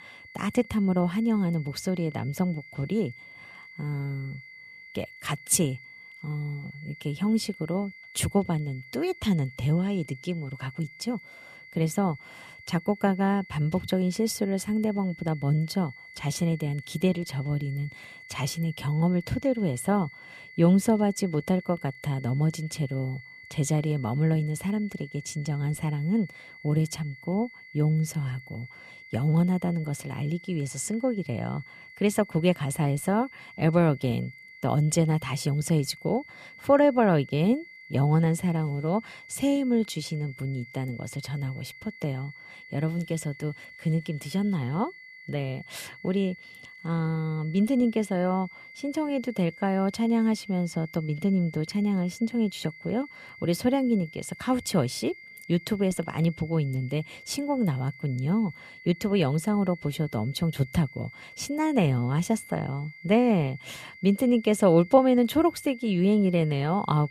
따뜻함으로 환영하는 목소리의 남성 보컬이 어... 같이 어, 렇게 형식으로 주고받는 뚜이타는 대화의 느낌으로 가고 있죠. 그래서 작곡가가 반복적인 실수를 상대방보다 먼저 자신에 대한 기대를 저버리는 자신의 경험을 토대로해서 용서받지 못할 것 같아 넘어진 채로 제자리에 머물러 있는 사람들에게 진정한 사랑은 오래 참고 용서하고 영원하다는 것을 알리기 위해서 쓴 곡이래요. 그래서 곡의 가사에서 ever again 언제나 다시 용서해주고 Forever again 영원한 사랑으로 새 힘을 주시는 분이 있다는 것을 전하고 싶었대요. 여러분께서도 그 느낌 드셨나요? 네, 우리 어, 민트님께서요. 신청해도 될까요? 찬양하시면서 또 민트님도 찬양을 신청해 주셨고요. 우리 소량기님께서 카우치워십 유튜브에서 많이 보고 있는데 신곡 나왔군요. 유튜브 영상으로 보셔도 엄청 좋다고 신나네요. 하셨어요. 네, 민트 님께서 올 봄에는 초록색이 유행이래네요. 아